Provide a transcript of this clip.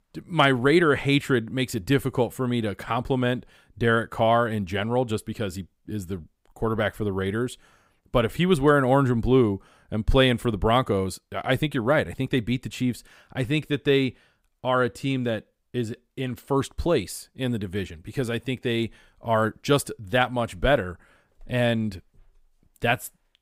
my Raider hatred makes it difficult for me to compliment Derek Carr in general, just because he is the quarterback for the Raiders. But if he was wearing orange and blue. And playing for the Broncos, I think you're right. I think they beat the Chiefs. I think that they are a team that is in first place in the division because I think they are just that much better. And that's